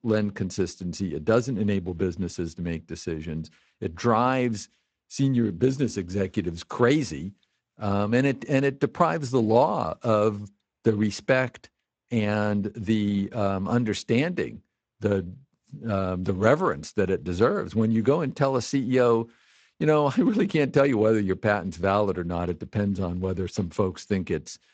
lend consistency. It doesn't enable businesses to make decisions. It drives senior business executives crazy. Um, and, it, and it deprives the law of the respect. And the um, understanding, the, uh, the reverence that it deserves. When you go and tell a CEO, you know, I really can't tell you whether your patent's valid or not. It depends on whether some folks think it's